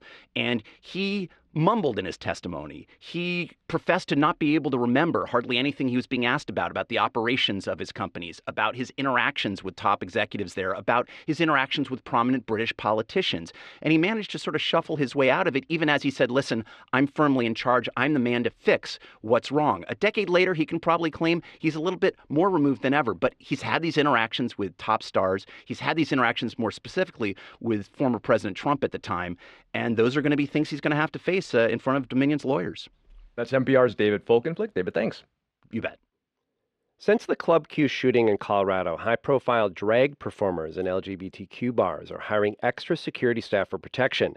and he. Mumbled in his testimony. He professed to not be able to remember hardly anything he was being asked about, about the operations of his companies, about his interactions with top executives there, about his interactions with prominent British politicians. And he managed to sort of shuffle his way out of it, even as he said, Listen, I'm firmly in charge. I'm the man to fix what's wrong. A decade later, he can probably claim he's a little bit more removed than ever, but he's had these interactions with top stars. He's had these interactions more specifically with former President Trump at the time. And those are going to be things he's going to have to face. Uh, in front of Dominion's lawyers. That's NPR's David Folkenflik. David, thanks. You bet. Since the Club Q shooting in Colorado, high-profile drag performers and LGBTQ bars are hiring extra security staff for protection.